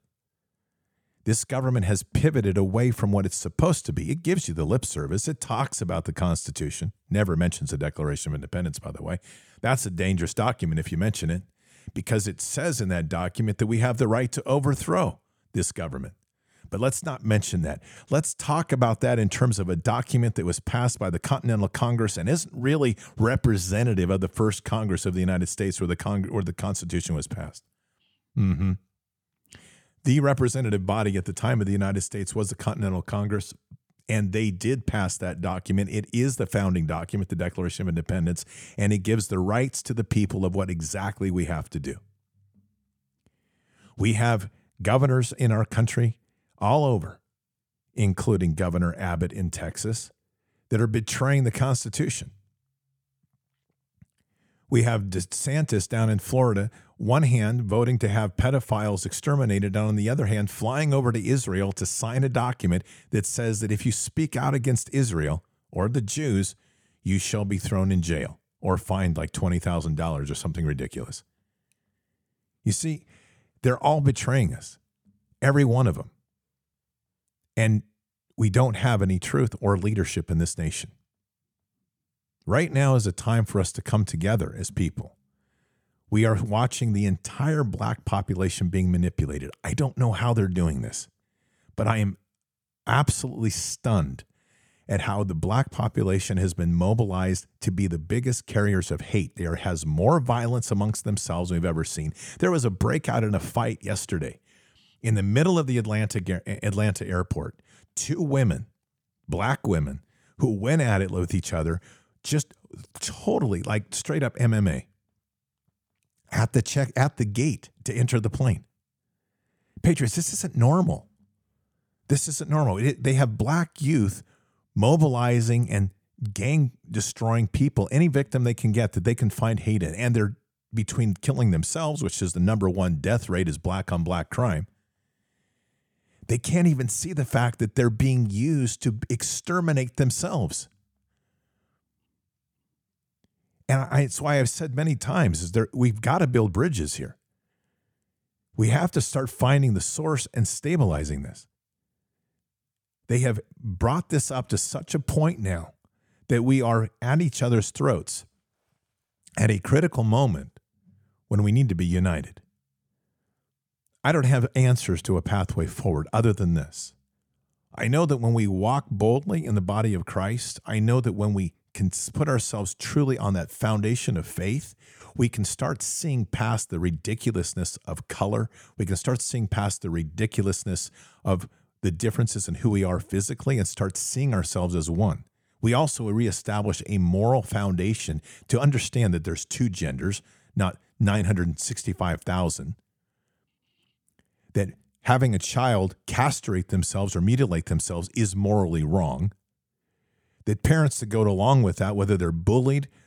This government has pivoted away from what it's supposed to be. It gives you the lip service. It talks about the constitution, never mentions the Declaration of Independence, by the way. That's a dangerous document if you mention it because it says in that document that we have the right to overthrow this government. But let's not mention that. Let's talk about that in terms of a document that was passed by the Continental Congress and isn't really representative of the First Congress of the United States where the Congress or the constitution was passed. mm mm-hmm. Mhm. The representative body at the time of the United States was the Continental Congress, and they did pass that document. It is the founding document, the Declaration of Independence, and it gives the rights to the people of what exactly we have to do. We have governors in our country all over, including Governor Abbott in Texas, that are betraying the Constitution. We have DeSantis down in Florida. One hand voting to have pedophiles exterminated, and on the other hand, flying over to Israel to sign a document that says that if you speak out against Israel or the Jews, you shall be thrown in jail or fined like $20,000 or something ridiculous. You see, they're all betraying us, every one of them. And we don't have any truth or leadership in this nation. Right now is a time for us to come together as people. We are watching the entire black population being manipulated. I don't know how they're doing this, but I am absolutely stunned at how the black population has been mobilized to be the biggest carriers of hate. There has more violence amongst themselves than we've ever seen. There was a breakout in a fight yesterday in the middle of the Atlanta Atlanta airport. Two women, black women, who went at it with each other, just totally like straight up MMA. At the check, at the gate to enter the plane. Patriots, this isn't normal. This isn't normal. It, they have black youth mobilizing and gang destroying people, any victim they can get that they can find hate in. And they're between killing themselves, which is the number one death rate is black on black crime. They can't even see the fact that they're being used to exterminate themselves. And I, it's why I've said many times: is there, we've got to build bridges here. We have to start finding the source and stabilizing this. They have brought this up to such a point now that we are at each other's throats. At a critical moment when we need to be united, I don't have answers to a pathway forward other than this. I know that when we walk boldly in the body of Christ, I know that when we can put ourselves truly on that foundation of faith, we can start seeing past the ridiculousness of color. We can start seeing past the ridiculousness of the differences in who we are physically and start seeing ourselves as one. We also reestablish a moral foundation to understand that there's two genders, not 965,000, that having a child castrate themselves or mutilate themselves is morally wrong. That parents that go along with that, whether they're bullied